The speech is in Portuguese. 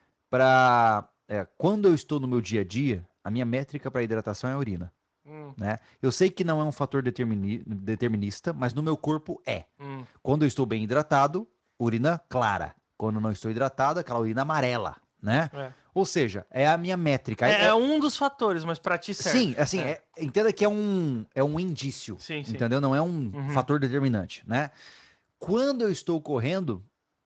pra. É, quando eu estou no meu dia a dia, a minha métrica pra hidratação é a urina. Hum. Né? Eu sei que não é um fator determinista, mas no meu corpo é. Hum. Quando eu estou bem hidratado, urina clara. Quando eu não estou hidratado, é aquela urina amarela. Né? É. Ou seja, é a minha métrica. É, é um dos fatores, mas pra ti serve. Sim, assim, é. É, entenda que é um indício. É um indício sim, sim. Entendeu? Não é um uhum. fator determinante. Né? Quando eu estou correndo,